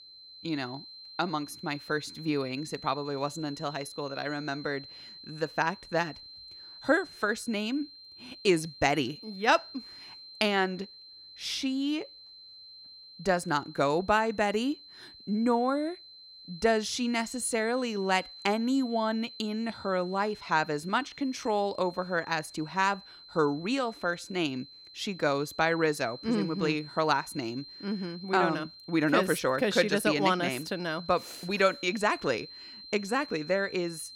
you know, amongst my first viewings, it probably wasn't until high school that I remembered the fact that her first name is Betty. Yep. And she does not go by Betty. Nor does she necessarily let anyone in her life have as much control over her as to have her real first name. She goes by Rizzo. Presumably, mm-hmm. her last name. Mm-hmm. We um, don't know. We don't know for sure. Could she just doesn't want nickname. us to know. But we don't exactly, exactly. There is